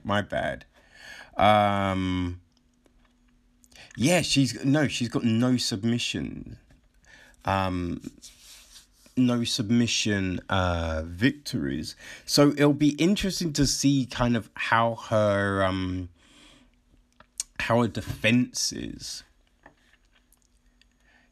my bad, um, yeah, she's, no, she's got no submission, um, no submission, uh, victories, so it'll be interesting to see kind of how her, um, how defences.